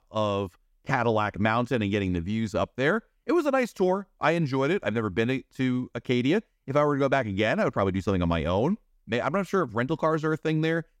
of cadillac mountain and getting the views up there it was a nice tour i enjoyed it i've never been to acadia if i were to go back again i would probably do something on my own i'm not sure if rental cars are a thing there